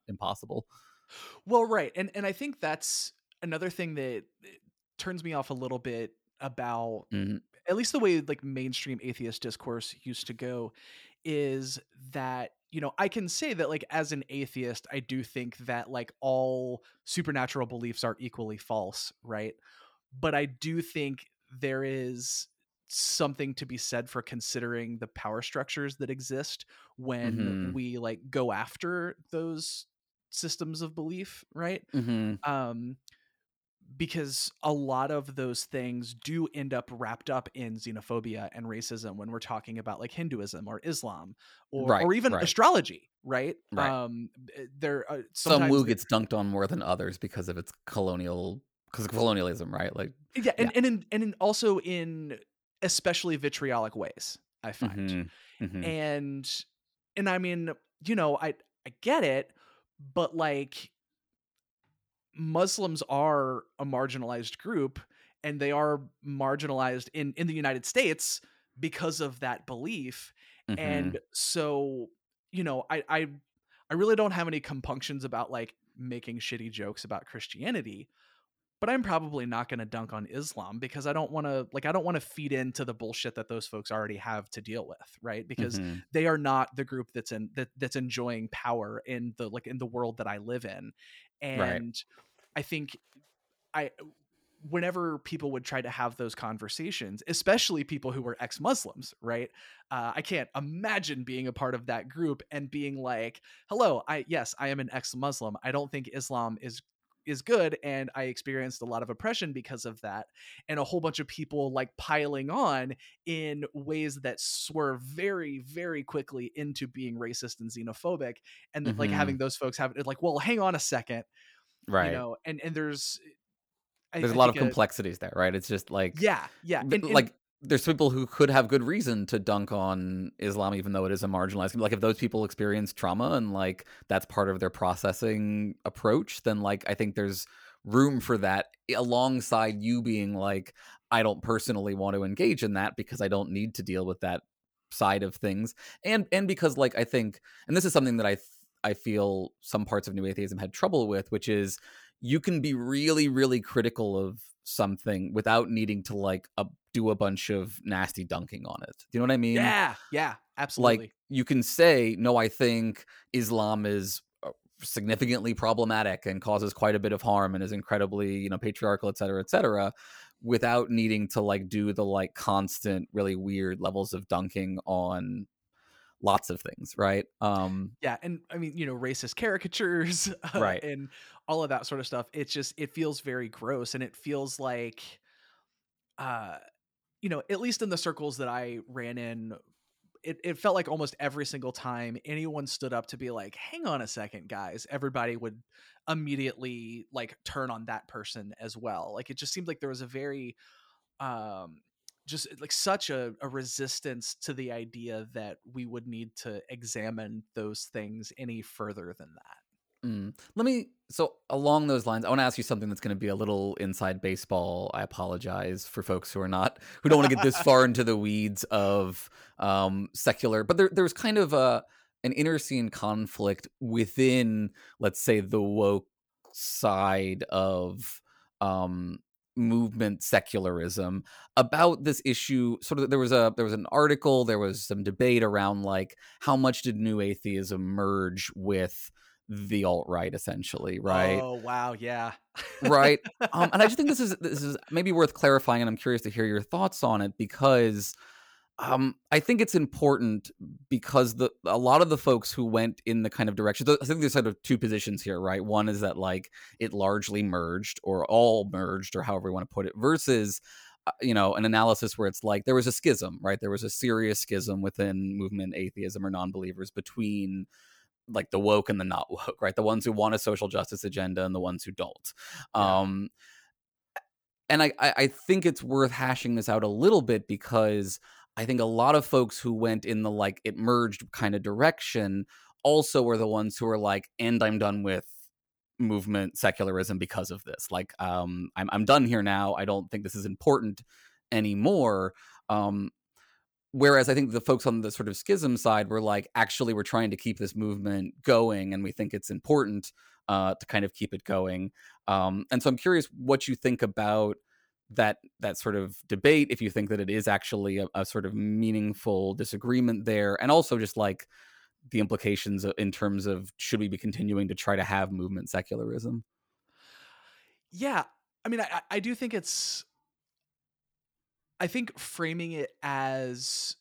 impossible. Well, right. And, and I think that's another thing that turns me off a little bit about mm-hmm. at least the way like mainstream atheist discourse used to go is that you know i can say that like as an atheist i do think that like all supernatural beliefs are equally false right but i do think there is something to be said for considering the power structures that exist when mm-hmm. we like go after those systems of belief right mm-hmm. um because a lot of those things do end up wrapped up in xenophobia and racism when we're talking about like Hinduism or Islam or right, or even right. astrology right? right um there uh, some woo gets dunked on more than others because of its colonial because colonialism right like yeah and yeah. and in, and and also in especially vitriolic ways i find mm-hmm. Mm-hmm. and and I mean, you know i I get it, but like. Muslims are a marginalized group, and they are marginalized in in the United States because of that belief. Mm-hmm. And so, you know, I, I I really don't have any compunctions about like making shitty jokes about Christianity, but I'm probably not going to dunk on Islam because I don't want to like I don't want to feed into the bullshit that those folks already have to deal with, right? Because mm-hmm. they are not the group that's in that, that's enjoying power in the like in the world that I live in. And right. I think I, whenever people would try to have those conversations, especially people who were ex Muslims, right? Uh, I can't imagine being a part of that group and being like, hello, I, yes, I am an ex Muslim. I don't think Islam is is good and i experienced a lot of oppression because of that and a whole bunch of people like piling on in ways that swerve very very quickly into being racist and xenophobic and then, mm-hmm. like having those folks have it like well hang on a second right you know and and there's there's I, I a think lot think of it, complexities it. there right it's just like yeah yeah and, like and- there's people who could have good reason to dunk on Islam even though it is a marginalized like if those people experience trauma and like that's part of their processing approach then like I think there's room for that alongside you being like I don't personally want to engage in that because I don't need to deal with that side of things and and because like I think and this is something that i th- I feel some parts of new atheism had trouble with which is you can be really really critical of something without needing to like a up- do a bunch of nasty dunking on it. Do you know what I mean? Yeah. Yeah, absolutely. Like you can say no I think Islam is significantly problematic and causes quite a bit of harm and is incredibly, you know, patriarchal etc cetera, etc cetera, without needing to like do the like constant really weird levels of dunking on lots of things, right? Um Yeah, and I mean, you know, racist caricatures uh, right and all of that sort of stuff. It's just it feels very gross and it feels like uh you know at least in the circles that i ran in it, it felt like almost every single time anyone stood up to be like hang on a second guys everybody would immediately like turn on that person as well like it just seemed like there was a very um just like such a, a resistance to the idea that we would need to examine those things any further than that Mm. Let me. So, along those lines, I want to ask you something that's going to be a little inside baseball. I apologize for folks who are not who don't want to get this far into the weeds of um, secular. But there, there was kind of a an inner scene conflict within, let's say, the woke side of um, movement secularism about this issue. Sort of, there was a there was an article. There was some debate around like how much did new atheism merge with. The alt right, essentially, right? Oh wow, yeah, right. Um, and I just think this is this is maybe worth clarifying, and I'm curious to hear your thoughts on it because um, I think it's important because the a lot of the folks who went in the kind of direction. I think there's sort of two positions here, right? One is that like it largely merged or all merged or however you want to put it, versus you know an analysis where it's like there was a schism, right? There was a serious schism within movement atheism or non believers between. Like the woke and the not woke, right? The ones who want a social justice agenda and the ones who don't. Yeah. Um and I I think it's worth hashing this out a little bit because I think a lot of folks who went in the like it merged kind of direction also were the ones who were like, and I'm done with movement secularism because of this. Like, um, I'm I'm done here now. I don't think this is important anymore. Um Whereas I think the folks on the sort of schism side were like, actually, we're trying to keep this movement going, and we think it's important uh, to kind of keep it going. Um, and so I'm curious what you think about that that sort of debate. If you think that it is actually a, a sort of meaningful disagreement there, and also just like the implications in terms of should we be continuing to try to have movement secularism? Yeah, I mean, I I do think it's i think framing it as